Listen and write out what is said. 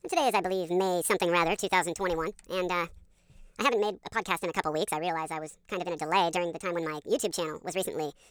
And today is, I believe, May something rather, 2021. And uh I haven't made a podcast in a couple weeks. I realize I was kind of in a delay during the time when my YouTube channel was recently